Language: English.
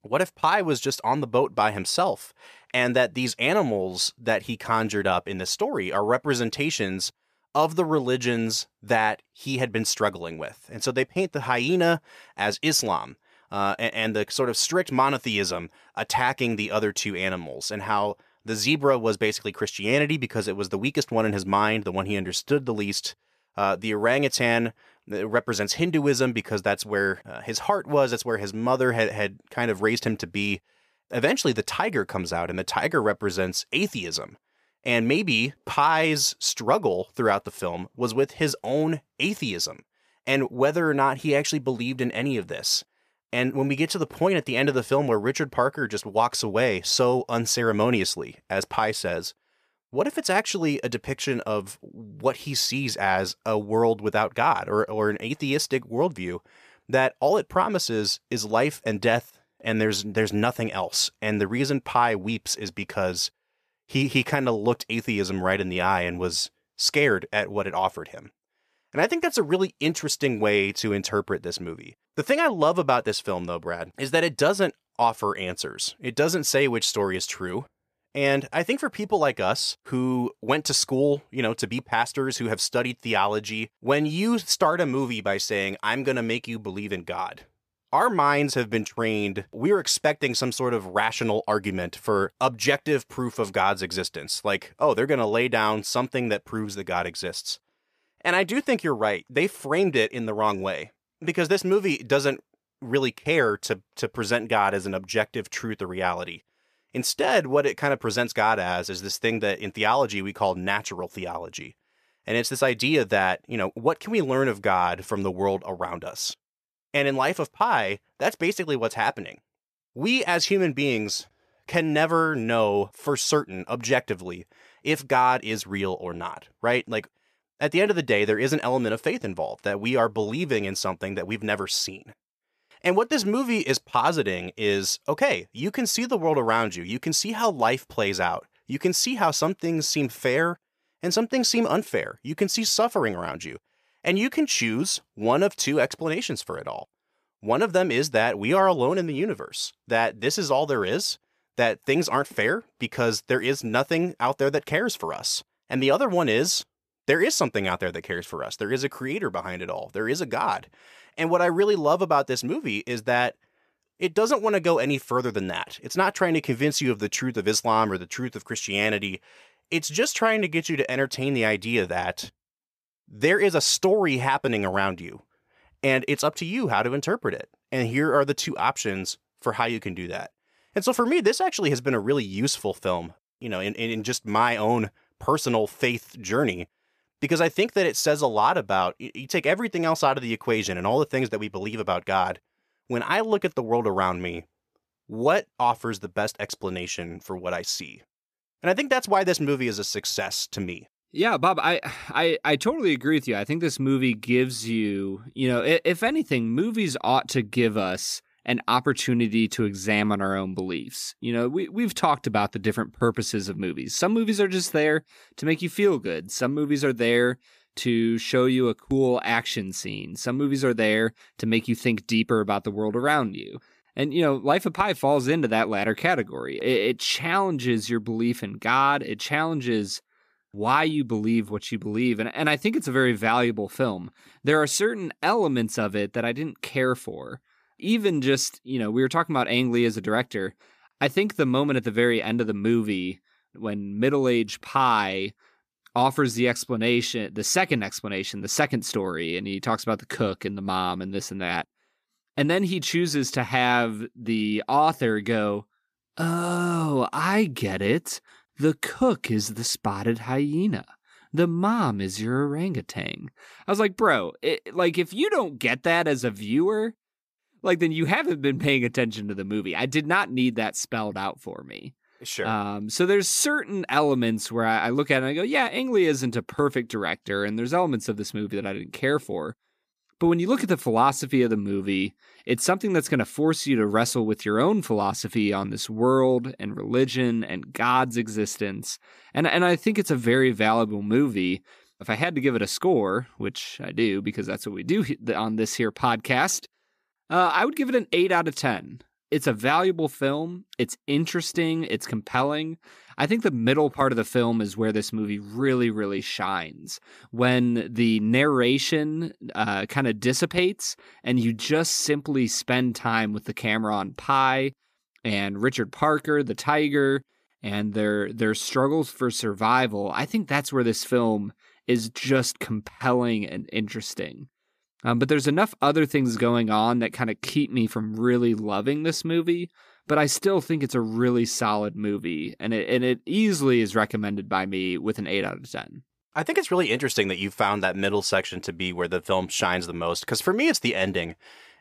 What if Pi was just on the boat by himself and that these animals that he conjured up in the story are representations of the religions that he had been struggling with? And so they paint the hyena as Islam. Uh, and, and the sort of strict monotheism attacking the other two animals and how the zebra was basically Christianity because it was the weakest one in his mind, the one he understood the least. Uh, the orangutan represents Hinduism because that's where uh, his heart was. that's where his mother had, had kind of raised him to be. Eventually the tiger comes out and the tiger represents atheism. And maybe Pi's struggle throughout the film was with his own atheism and whether or not he actually believed in any of this. And when we get to the point at the end of the film where Richard Parker just walks away so unceremoniously, as Pi says, what if it's actually a depiction of what he sees as a world without God or, or an atheistic worldview that all it promises is life and death and there's, there's nothing else? And the reason Pi weeps is because he, he kind of looked atheism right in the eye and was scared at what it offered him. And I think that's a really interesting way to interpret this movie. The thing I love about this film, though, Brad, is that it doesn't offer answers. It doesn't say which story is true. And I think for people like us who went to school, you know, to be pastors, who have studied theology, when you start a movie by saying, I'm going to make you believe in God, our minds have been trained. We're expecting some sort of rational argument for objective proof of God's existence. Like, oh, they're going to lay down something that proves that God exists. And I do think you're right. They framed it in the wrong way because this movie doesn't really care to to present God as an objective truth or reality. Instead, what it kind of presents God as is this thing that in theology we call natural theology. And it's this idea that, you know, what can we learn of God from the world around us? And in Life of Pi, that's basically what's happening. We as human beings can never know for certain objectively if God is real or not, right? Like at the end of the day, there is an element of faith involved that we are believing in something that we've never seen. And what this movie is positing is okay, you can see the world around you. You can see how life plays out. You can see how some things seem fair and some things seem unfair. You can see suffering around you. And you can choose one of two explanations for it all. One of them is that we are alone in the universe, that this is all there is, that things aren't fair because there is nothing out there that cares for us. And the other one is, there is something out there that cares for us. There is a creator behind it all. There is a God. And what I really love about this movie is that it doesn't want to go any further than that. It's not trying to convince you of the truth of Islam or the truth of Christianity. It's just trying to get you to entertain the idea that there is a story happening around you and it's up to you how to interpret it. And here are the two options for how you can do that. And so for me, this actually has been a really useful film, you know, in, in just my own personal faith journey. Because I think that it says a lot about you take everything else out of the equation and all the things that we believe about God, when I look at the world around me, what offers the best explanation for what I see? And I think that's why this movie is a success to me. yeah bob i I, I totally agree with you. I think this movie gives you, you know, if anything, movies ought to give us an opportunity to examine our own beliefs you know we, we've talked about the different purposes of movies some movies are just there to make you feel good some movies are there to show you a cool action scene some movies are there to make you think deeper about the world around you and you know life of pi falls into that latter category it, it challenges your belief in god it challenges why you believe what you believe and, and i think it's a very valuable film there are certain elements of it that i didn't care for even just, you know, we were talking about Ang Lee as a director. I think the moment at the very end of the movie when middle-aged Pi offers the explanation, the second explanation, the second story, and he talks about the cook and the mom and this and that. And then he chooses to have the author go, Oh, I get it. The cook is the spotted hyena, the mom is your orangutan. I was like, Bro, it, like, if you don't get that as a viewer, like then you haven't been paying attention to the movie. I did not need that spelled out for me. Sure. Um, so there's certain elements where I, I look at it and I go, yeah, Anglia isn't a perfect director, and there's elements of this movie that I didn't care for. But when you look at the philosophy of the movie, it's something that's gonna force you to wrestle with your own philosophy on this world and religion and God's existence. and and I think it's a very valuable movie. if I had to give it a score, which I do, because that's what we do he- on this here podcast, uh, I would give it an 8 out of 10. It's a valuable film. It's interesting. It's compelling. I think the middle part of the film is where this movie really, really shines. When the narration uh, kind of dissipates and you just simply spend time with the camera on Pi and Richard Parker, the tiger, and their their struggles for survival, I think that's where this film is just compelling and interesting. Um, but there's enough other things going on that kind of keep me from really loving this movie. But I still think it's a really solid movie. And it, and it easily is recommended by me with an eight out of 10. I think it's really interesting that you found that middle section to be where the film shines the most. Because for me, it's the ending.